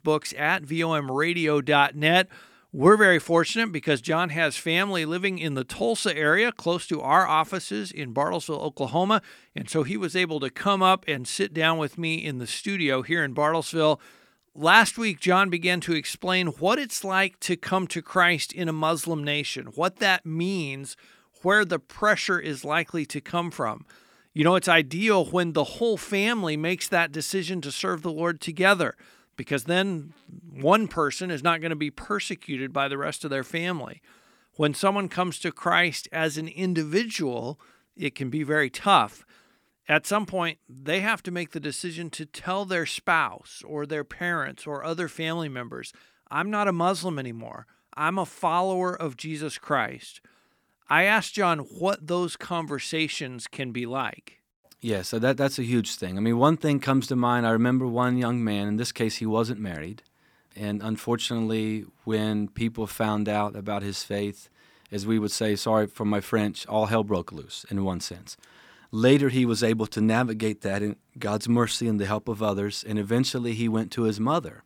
books at vomradio.net. We're very fortunate because John has family living in the Tulsa area, close to our offices in Bartlesville, Oklahoma. And so he was able to come up and sit down with me in the studio here in Bartlesville. Last week, John began to explain what it's like to come to Christ in a Muslim nation, what that means, where the pressure is likely to come from. You know, it's ideal when the whole family makes that decision to serve the Lord together. Because then one person is not going to be persecuted by the rest of their family. When someone comes to Christ as an individual, it can be very tough. At some point, they have to make the decision to tell their spouse or their parents or other family members I'm not a Muslim anymore, I'm a follower of Jesus Christ. I asked John what those conversations can be like. Yes, yeah, so that, that's a huge thing. I mean, one thing comes to mind. I remember one young man, in this case, he wasn't married, and unfortunately, when people found out about his faith, as we would say, sorry for my French, all hell broke loose in one sense. Later he was able to navigate that in God's mercy and the help of others, and eventually he went to his mother,